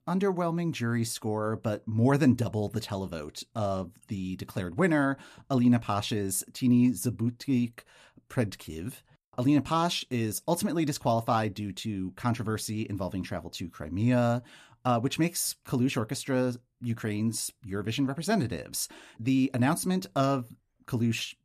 underwhelming jury score, but more than double the televote of the declared winner, Alina Pash's Tini Zabutik Predkiv. Alina Pash is ultimately disqualified due to controversy involving travel to Crimea, uh, which makes Kalush Orchestra Ukraine's Eurovision representatives. The announcement of Kalush uh,